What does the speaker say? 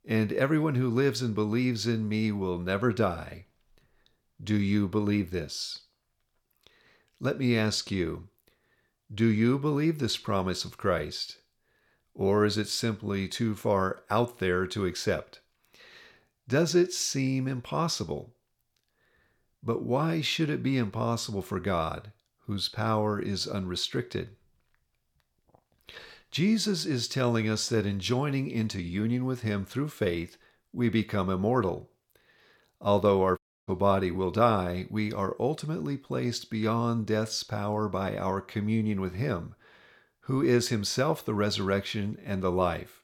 and everyone who lives and believes in me will never die. Do you believe this? Let me ask you, do you believe this promise of Christ? Or is it simply too far out there to accept? Does it seem impossible? But why should it be impossible for God, whose power is unrestricted? Jesus is telling us that in joining into union with Him through faith, we become immortal. Although our physical body will die, we are ultimately placed beyond death's power by our communion with Him. Who is himself the resurrection and the life?